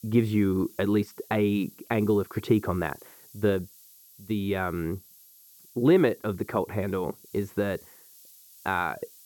a gives you at least a angle of critique on that the the um limit of the cult handle is that